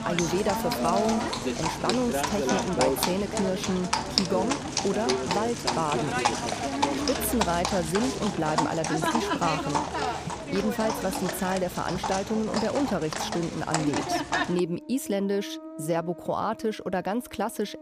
Ayurveda für Frauen, Entspannungstechniken bei Zähneknirschen, Qigong oder Waldbaden. Spitzenreiter sind und bleiben allerdings die Sprachen. Jedenfalls was die Zahl der Veranstaltungen und der Unterrichtsstunden angeht. Neben Isländisch, Serbo-Kroatisch oder ganz klassisch